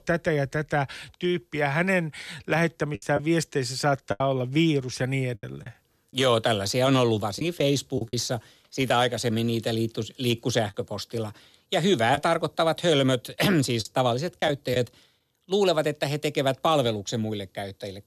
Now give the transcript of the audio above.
tätä ja tätä tyyppiä. Hänen lähettämissään viesteissä saattaa olla virus ja niin edelleen. Joo, tällaisia on ollut varsinkin Facebookissa. Sitä aikaisemmin niitä liikkui sähköpostilla. Ja hyvää tarkoittavat hölmöt, siis tavalliset käyttäjät, luulevat, että he tekevät palveluksen muille käyttäjille,